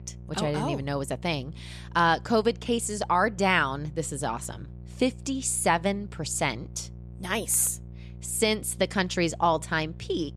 which oh, I didn't oh. even know was a thing, uh, COVID cases are down this is awesome 57 percent. Nice. Since the country's all time